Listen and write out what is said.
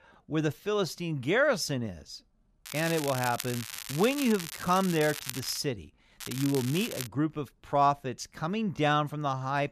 where the Philistine garrison is. And it will happen, when you have come there to the city, that you will meet a group of prophets coming down from the